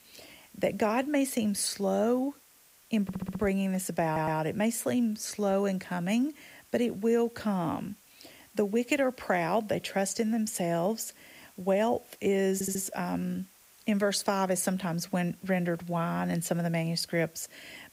that God may seem slow in bringing this about. It may seem slow in coming, but it will come. The wicked are proud. They trust in themselves. Wealth is, um, in verse five is sometimes when rendered wine in some of the manuscripts,